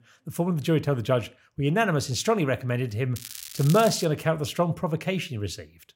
The form of the jury told the judge we unanimous and strongly recommended him to mercy on account of the strong provocation he received.